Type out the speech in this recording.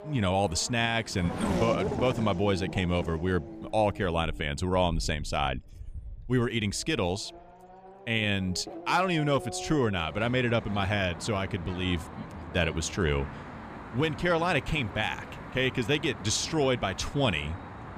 you know all the snacks and bo- both of my boys that came over we were all carolina fans who we were all on the same side we were eating skittles and i don't even know if it's true or not but i made it up in my head so i could believe that it was true when carolina came back okay cuz they get destroyed by 20